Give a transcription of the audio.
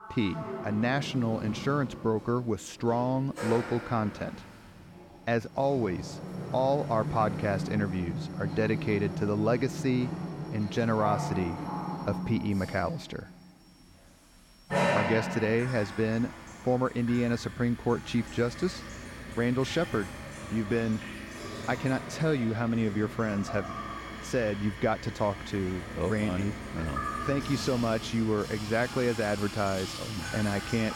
a national insurance broker with strong local content. As always, all our podcast interviews are dedicated to the legacy and generosity of P.E. McAllister. Our guest today has been former Indiana Supreme Court Chief Justice Randall Shepard. You've been I cannot tell you how many of your friends have said you've got to talk to oh Randy. My, no. Thank you so much. You were exactly as advertised, oh my. and I